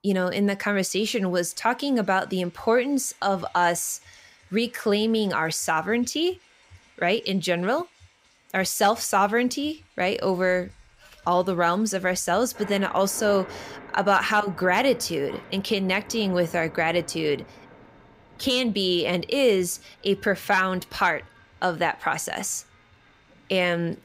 you know in the conversation was talking about the importance of us reclaiming our sovereignty right in general our self sovereignty, right, over all the realms of ourselves, but then also about how gratitude and connecting with our gratitude can be and is a profound part of that process. And